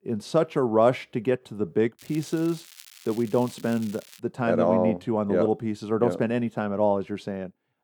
in such a rush to get to the big pieces that we don't spend the time that all. we need to on the yep. little pieces or don't yep. spend any time at all, as you're saying.